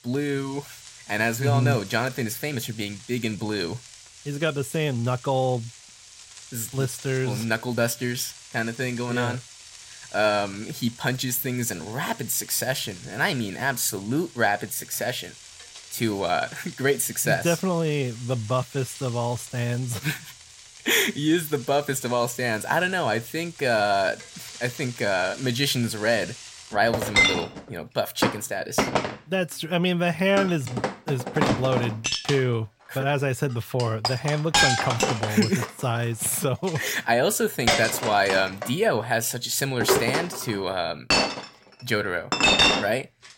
blue. And as we mm-hmm. all know, Jonathan is famous for being big and blue. He's got the same knuckle. blisters. Knuckle dusters kind of thing going yeah. on. Um, he punches things in rapid succession. And I mean, absolute rapid succession to uh, great success. He's definitely the buffest of all stands. he is the buffest of all stands. I don't know. I think, uh, I think uh, Magician's Red. Rivals him a little, you know, buff chicken status. That's true. I mean, the hand is is pretty bloated too. But as I said before, the hand looks uncomfortable with its size. So I also think that's why um Dio has such a similar stand to um Jotaro, right?